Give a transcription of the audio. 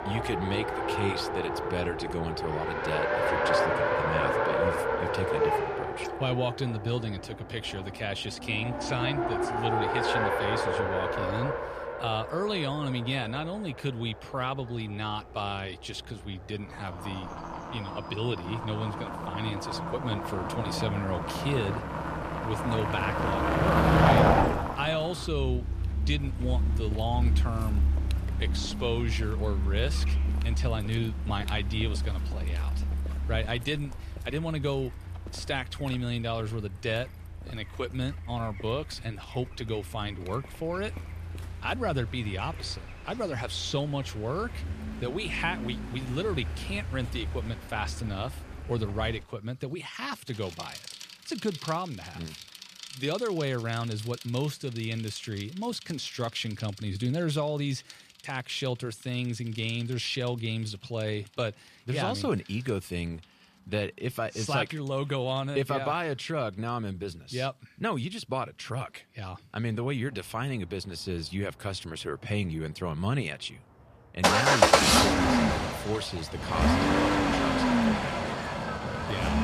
you could make the case that it's better to go into a lot of debt if you're just looking at the math, but you've you've taken a different approach. Well, I walked in the building and took a picture of the Cassius King sign that's literally hits you in the face as you walk in. Uh, early on, I mean, yeah, not only could we probably not buy just because we didn't have the you know ability, no one's going to finance this equipment for a 27 year old kid with no backlog of work, right? I also didn't want the long term exposure or risk until i knew my idea was going to play out right i didn't i didn't want to go stack $20 million worth of debt and equipment on our books and hope to go find work for it i'd rather be the opposite i'd rather have so much work that we have we, we literally can't rent the equipment fast enough or the right equipment that we have to go buy it that's a good problem to have mm. The other way around is what most of the industry, most construction companies doing there's all these tax shelter things and games, there's shell games to play, but there's yeah, also I mean, an ego thing that if I it's Slap like, your logo on it if yeah. I buy a truck, now I'm in business. Yep. No, you just bought a truck. Yeah. I mean the way you're defining a business is you have customers who are paying you and throwing money at you. And now you got a business and then it forces the cost and the, the trucks and the equipment, and everything to come into play. Yeah.